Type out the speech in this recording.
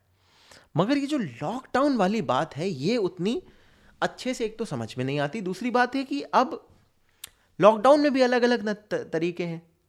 मगर ये जो लॉकडाउन वाली बात है ये उतनी अच्छे से एक तो समझ में नहीं आती दूसरी बात है कि अब लॉकडाउन में भी अलग अलग तरीके हैं